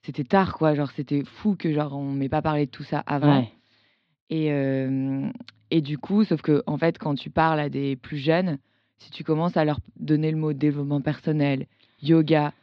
c'était tard, quoi. Genre, c'était fou que, genre, on m'ait pas parlé de tout ça avant. Ouais. Et, euh, et du coup, sauf que, en fait, quand tu parles à des plus jeunes, si tu commences à leur donner le mot développement personnel, yoga,